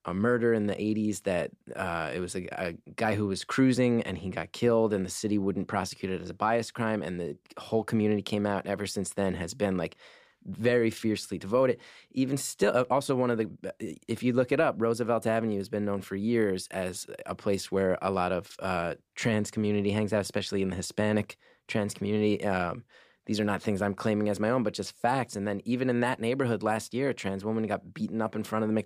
a murder in the '80s that uh, it was a, a guy who was cruising and he got killed, and the city wouldn't prosecute it as a bias crime, and the whole community came out. Ever since then, has been like. Very fiercely devoted. Even still, also one of the, if you look it up, Roosevelt Avenue has been known for years as a place where a lot of uh, trans community hangs out, especially in the Hispanic trans community. Um, these are not things I'm claiming as my own, but just facts. And then even in that neighborhood, last year, a trans woman got beaten up in front of the